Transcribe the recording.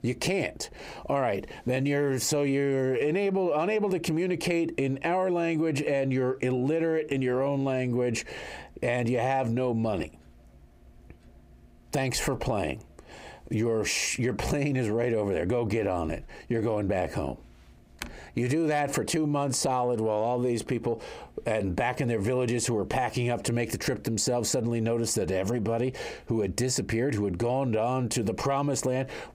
You can't. All right. Then you're so you're unable unable to communicate in our language and you're illiterate in your own language and you have no money. Thanks for playing. Your your plane is right over there. Go get on it. You're going back home. You do that for 2 months solid while all these people and back in their villages who were packing up to make the trip themselves suddenly noticed that everybody who had disappeared who had gone down to the promised land